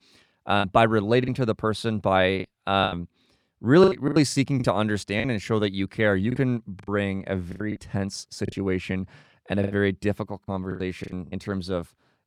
uh, by relating to the person, by um, really, really seeking to understand and show that you care. you can bring a very tense situation and a very difficult conversation in terms of,